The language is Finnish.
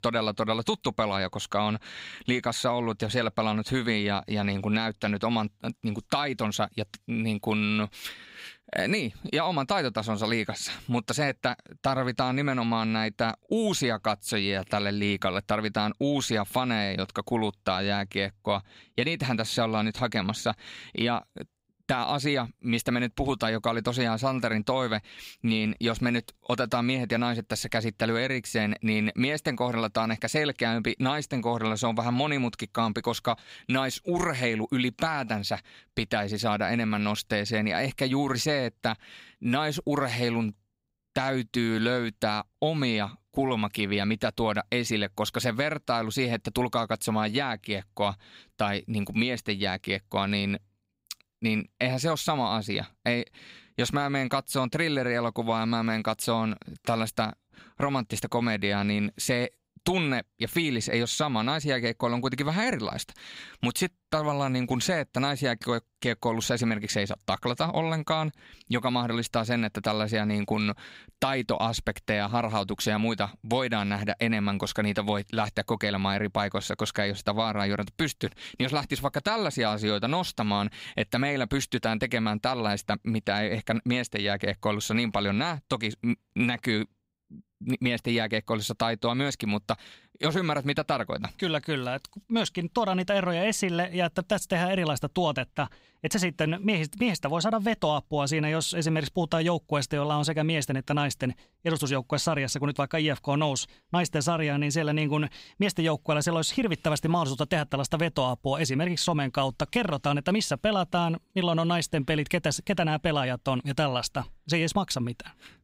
todella, todella tuttu pelaaja, koska on liikassa ollut ja siellä pelannut hyvin ja, ja niin kuin näyttänyt oman niin kuin taitonsa ja niin kuin, niin, ja oman taitotasonsa liikassa. Mutta se, että tarvitaan nimenomaan näitä uusia katsojia tälle liikalle, tarvitaan uusia faneja, jotka kuluttaa jääkiekkoa. Ja niitähän tässä ollaan nyt hakemassa. Ja Tämä asia, mistä me nyt puhutaan, joka oli tosiaan Santerin toive, niin jos me nyt otetaan miehet ja naiset tässä käsittely erikseen, niin miesten kohdalla tämä on ehkä selkeämpi naisten kohdalla se on vähän monimutkikkaampi, koska naisurheilu ylipäätänsä pitäisi saada enemmän nosteeseen. Ja ehkä juuri se, että naisurheilun täytyy löytää omia kulmakiviä, mitä tuoda esille, koska se vertailu siihen, että tulkaa katsomaan jääkiekkoa tai niin kuin miesten jääkiekkoa, niin niin eihän se ole sama asia. Ei, jos mä menen katsoon thrillerielokuvaa ja mä menen katsoon tällaista romanttista komediaa, niin se tunne ja fiilis ei ole sama. Naisjääkiekkoilu on kuitenkin vähän erilaista. Mutta sitten tavallaan niin kun se, että naisjääkiekkoilussa esimerkiksi ei saa taklata ollenkaan, joka mahdollistaa sen, että tällaisia niin kun taitoaspekteja, harhautuksia ja muita voidaan nähdä enemmän, koska niitä voi lähteä kokeilemaan eri paikoissa, koska ei ole sitä vaaraa juurta pystyn. Niin jos lähtisi vaikka tällaisia asioita nostamaan, että meillä pystytään tekemään tällaista, mitä ei ehkä miesten jääkiekkoilussa niin paljon näe, toki näkyy miesten jääkehkollisessa taitoa myöskin, mutta jos ymmärrät, mitä tarkoitan. Kyllä, kyllä. Et myöskin tuodaan niitä eroja esille ja että tästä tehdään erilaista tuotetta. Että se sitten, miehistä, miehistä voi saada vetoapua siinä, jos esimerkiksi puhutaan joukkueesta, jolla on sekä miesten että naisten edustusjoukkue sarjassa. Kun nyt vaikka IFK nousi naisten sarjaan, niin siellä niin kuin miesten joukkueella siellä olisi hirvittävästi mahdollisuutta tehdä tällaista vetoapua esimerkiksi somen kautta. Kerrotaan, että missä pelataan, milloin on naisten pelit, ketä, ketä nämä pelaajat on ja tällaista. Se ei edes maksa mitään.